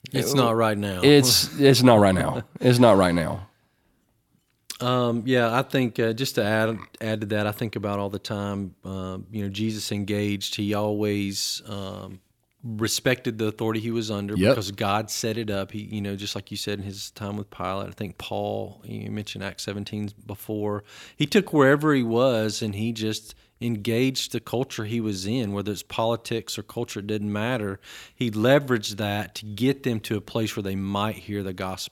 It's it, not right now. It's it's not right now. It's not right now. Um, yeah, I think uh, just to add add to that, I think about all the time, uh, you know, Jesus engaged, he always um, Respected the authority he was under yep. because God set it up. He, you know, just like you said in his time with Pilate, I think Paul, you mentioned Acts 17 before. He took wherever he was and he just engaged the culture he was in, whether it's politics or culture, it didn't matter. He leveraged that to get them to a place where they might hear the